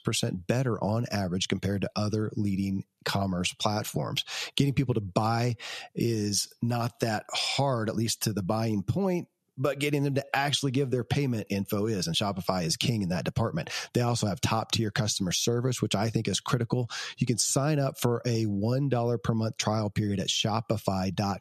better on average compared to other leading Commerce platforms. Getting people to buy is not that hard, at least to the buying point, but getting them to actually give their payment info is. And Shopify is king in that department. They also have top tier customer service, which I think is critical. You can sign up for a $1 per month trial period at